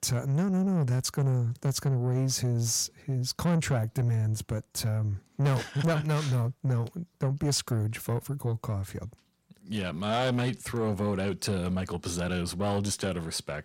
uh, no, no, no, that's gonna that's gonna raise his his contract demands. But um, no, no, no, no, no, no. Don't be a Scrooge. Vote for Cole Caulfield. Yeah, I might throw a vote out to Michael Pizzetta as well, just out of